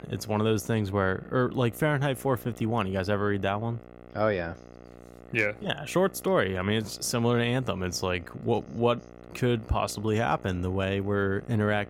It's one of those things where or like Fahrenheit four fifty one. You guys ever read that one? Oh yeah. Yeah. Yeah. Short story. I mean it's similar to Anthem. It's like what what could possibly happen the way we're